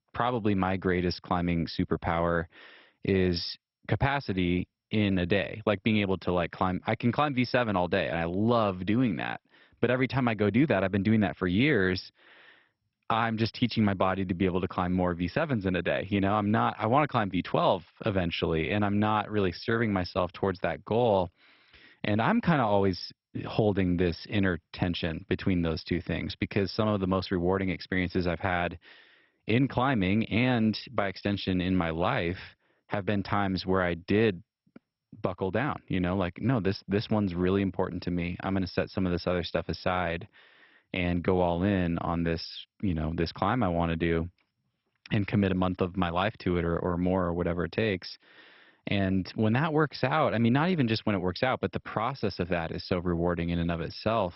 probably my greatest climbing superpower is capacity in a day like being able to like climb i can climb v7 all day and i love doing that but every time i go do that i've been doing that for years i'm just teaching my body to be able to climb more v7s in a day you know i'm not i want to climb v12 eventually and i'm not really serving myself towards that goal and i'm kind of always holding this inner tension between those two things because some of the most rewarding experiences i've had in climbing and by extension in my life have been times where i did buckle down you know like no this this one's really important to me i'm going to set some of this other stuff aside and go all in on this you know this climb i want to do and commit a month of my life to it or or more or whatever it takes and when that works out, I mean, not even just when it works out, but the process of that is so rewarding in and of